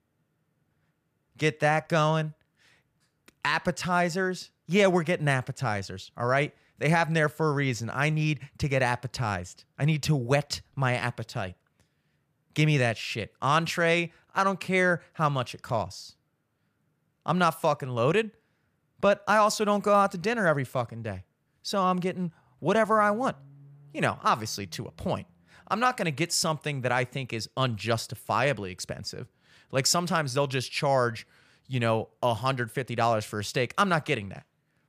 Get that going. Appetizers. Yeah, we're getting appetizers. All right. They have them there for a reason. I need to get appetized. I need to wet my appetite. Give me that shit. Entree. I don't care how much it costs. I'm not fucking loaded, but I also don't go out to dinner every fucking day. So I'm getting whatever I want. You know, obviously to a point. I'm not going to get something that I think is unjustifiably expensive. Like sometimes they'll just charge, you know, $150 for a steak. I'm not getting that.